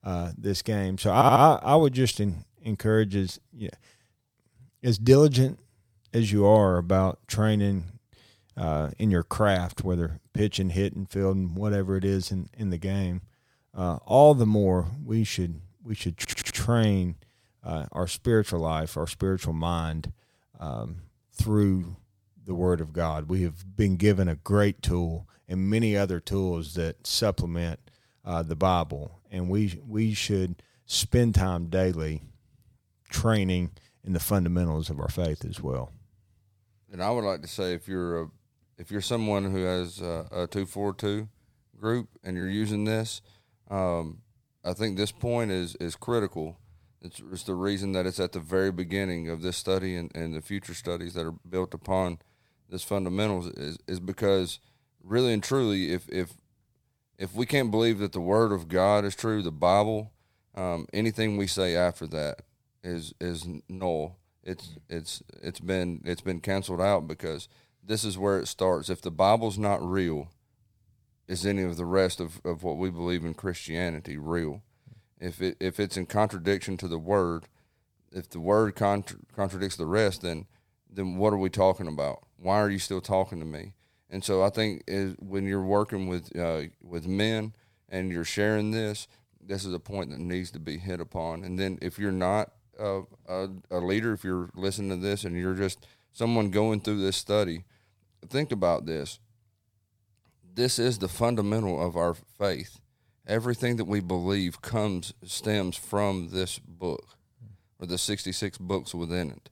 this game. So I, I would just in, encourage us, yeah, as diligent as you are about training uh, in your craft, whether pitching, and hitting, and fielding, and whatever it is in, in the game, uh, all the more we should, we should train uh, our spiritual life, our spiritual mind um, through. The Word of God. We have been given a great tool and many other tools that supplement uh, the Bible, and we sh- we should spend time daily training in the fundamentals of our faith as well. And I would like to say, if you're a if you're someone who has a two four two group and you're using this, um, I think this point is, is critical. It's, it's the reason that it's at the very beginning of this study and and the future studies that are built upon. This fundamentals is, is because, really and truly, if if if we can't believe that the word of God is true, the Bible, um, anything we say after that is is null. It's it's it's been it's been canceled out because this is where it starts. If the Bible's not real, is any of the rest of, of what we believe in Christianity real? If it if it's in contradiction to the word, if the word contra- contradicts the rest, then. Then what are we talking about? Why are you still talking to me? And so I think is when you're working with uh, with men and you're sharing this, this is a point that needs to be hit upon. And then if you're not a, a, a leader, if you're listening to this and you're just someone going through this study, think about this. This is the fundamental of our faith. Everything that we believe comes stems from this book, or the sixty six books within it,